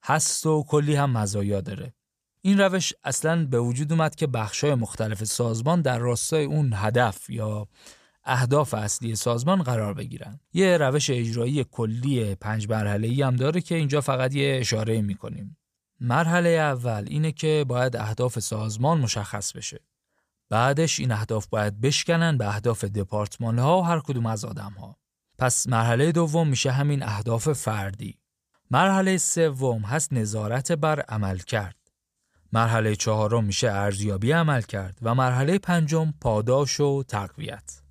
هست و کلی هم مزایا داره این روش اصلا به وجود اومد که بخشای مختلف سازمان در راستای اون هدف یا اهداف اصلی سازمان قرار بگیرن یه روش اجرایی کلی پنج مرحله ای هم داره که اینجا فقط یه اشاره می مرحله اول اینه که باید اهداف سازمان مشخص بشه بعدش این اهداف باید بشکنن به اهداف دپارتمان ها و هر کدوم از آدم ها پس مرحله دوم میشه همین اهداف فردی مرحله سوم هست نظارت بر عمل کرد مرحله چهارم میشه ارزیابی عمل کرد و مرحله پنجم پاداش و تقویت